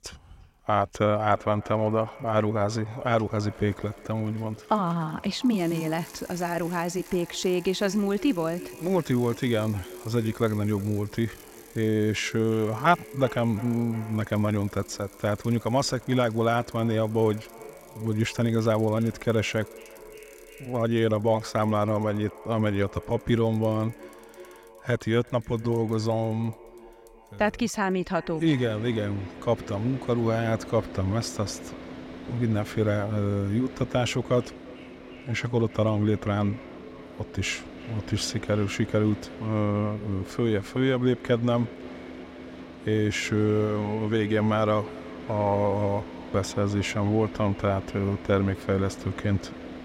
át, átmentem oda, áruházi, áruházi, pék lettem, úgymond. Ah, és milyen élet az áruházi pékség, és az multi volt? Multi volt, igen, az egyik legnagyobb multi, és hát nekem, nekem nagyon tetszett. Tehát mondjuk a maszek világból átvenni abba, hogy, hogy Isten igazából annyit keresek, vagy én a bankszámlára, amennyi, ott a papíron van, heti öt napot dolgozom, tehát kiszámítható. Igen, igen, kaptam munkaruháját, kaptam ezt-azt, mindenféle juttatásokat, és akkor ott a ranglétrán, ott is ott is szikerül, sikerült följebb-följebb lépkednem, és végén már a, a beszerzésem voltam, tehát termékfejlesztőként